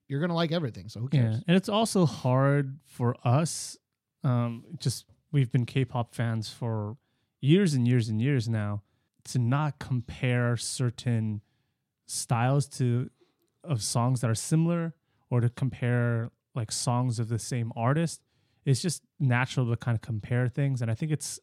you're gonna like everything so who cares yeah. and it's also hard for us um just we've been k-pop fans for years and years and years now to not compare certain styles to of songs that are similar or to compare like songs of the same artist it's just natural to kind of compare things and i think it's